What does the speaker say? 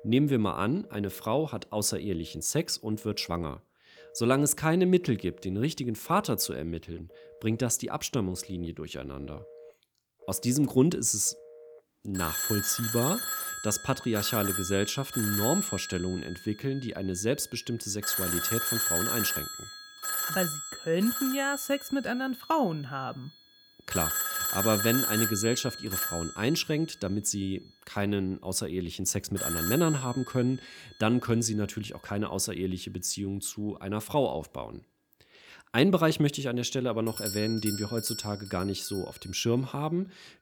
Nehmen wir mal an, eine Frau hat außerehelichen Sex und wird schwanger. Solange es keine Mittel gibt, den richtigen Vater zu ermitteln, bringt das die Abstammungslinie durcheinander. Aus diesem Grund ist es nachvollziehbar, dass patriarchale Gesellschaften Normvorstellungen entwickeln, die eine selbstbestimmte Sexualität von Frauen einschränken. Aber sie könnten ja Sex mit anderen Frauen haben. Klar, aber wenn eine Gesellschaft ihre Frauen einschränkt, damit sie keinen außerehelichen Sex mit anderen Männern haben können, dann können sie natürlich auch keine außereheliche Beziehung zu einer Frau aufbauen. Einen Bereich möchte ich an der Stelle aber noch erwähnen, den wir heutzutage gar nicht so auf dem Schirm haben